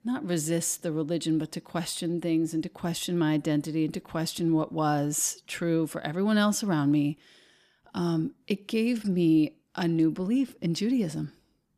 not resist the religion but to question things and to question my identity and to question what was true for everyone else around me um, it gave me a new belief in judaism